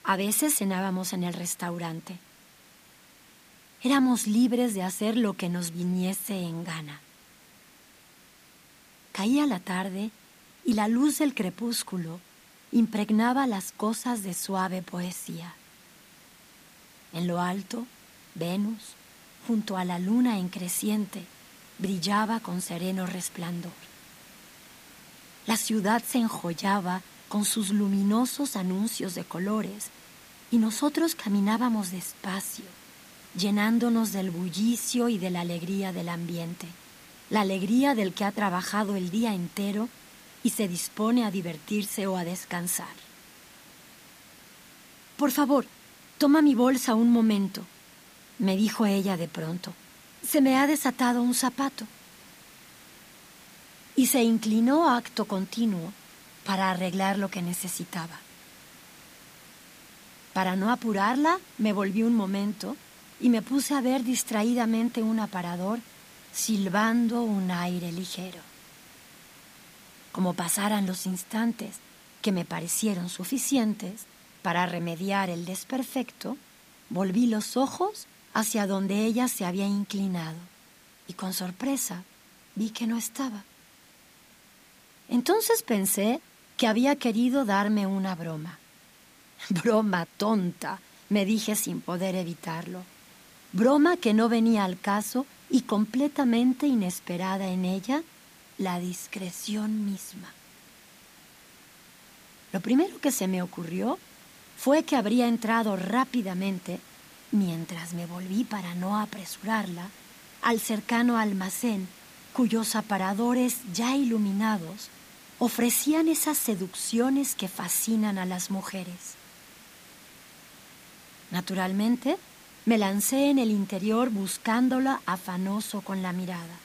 A veces cenábamos en el restaurante. Éramos libres de hacer lo que nos viniese en gana. Caía la tarde y la luz del crepúsculo impregnaba las cosas de suave poesía. En lo alto, Venus, junto a la luna en creciente, brillaba con sereno resplandor. La ciudad se enjollaba con sus luminosos anuncios de colores y nosotros caminábamos despacio llenándonos del bullicio y de la alegría del ambiente, la alegría del que ha trabajado el día entero y se dispone a divertirse o a descansar. Por favor, toma mi bolsa un momento, me dijo ella de pronto. Se me ha desatado un zapato. Y se inclinó a acto continuo para arreglar lo que necesitaba. Para no apurarla, me volví un momento, y me puse a ver distraídamente un aparador silbando un aire ligero. Como pasaran los instantes que me parecieron suficientes para remediar el desperfecto, volví los ojos hacia donde ella se había inclinado y con sorpresa vi que no estaba. Entonces pensé que había querido darme una broma. Broma tonta, me dije sin poder evitarlo. Broma que no venía al caso y completamente inesperada en ella la discreción misma. Lo primero que se me ocurrió fue que habría entrado rápidamente, mientras me volví para no apresurarla, al cercano almacén cuyos aparadores ya iluminados ofrecían esas seducciones que fascinan a las mujeres. Naturalmente... Me lancé en el interior buscándola afanoso con la mirada.